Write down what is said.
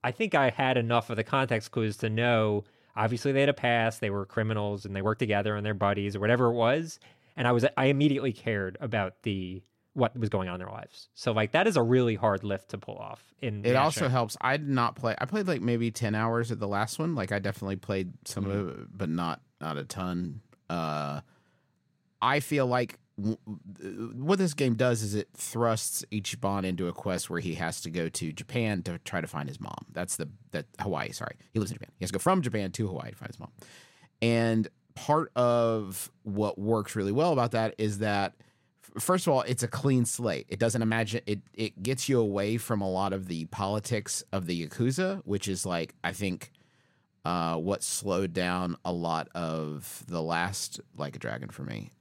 I think I had enough of the context clues to know. Obviously, they had a past. They were criminals, and they worked together and their buddies or whatever it was. And I was I immediately cared about the what was going on in their lives. So, like that is a really hard lift to pull off. In it also show. helps. I did not play. I played like maybe ten hours of the last one. Like I definitely played some mm-hmm. of it, but not not a ton. Uh I feel like what this game does is it thrusts Ichiban into a quest where he has to go to Japan to try to find his mom that's the that Hawaii sorry he lives in Japan he has to go from Japan to Hawaii to find his mom and part of what works really well about that is that first of all it's a clean slate it doesn't imagine it it gets you away from a lot of the politics of the yakuza which is like i think uh, what slowed down a lot of the last, like a dragon, for me.